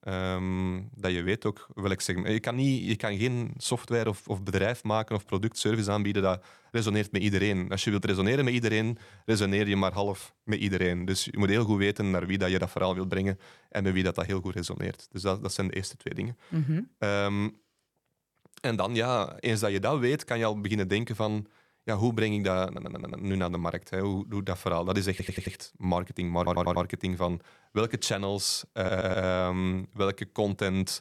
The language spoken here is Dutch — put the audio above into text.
Um, dat je weet ook ik zeggen je, je kan geen software of, of bedrijf maken of product, service aanbieden dat resoneert met iedereen. Als je wilt resoneren met iedereen, resoneer je maar half met iedereen. Dus je moet heel goed weten naar wie dat je dat verhaal wilt brengen en met wie dat, dat heel goed resoneert. Dus dat, dat zijn de eerste twee dingen. Mm-hmm. Um, en dan, ja, eens dat je dat weet, kan je al beginnen denken van. Ja, hoe breng ik dat nu naar de markt? Hè? Hoe doe ik dat vooral? Dat is echt marketing, marketing van welke channels, um, welke content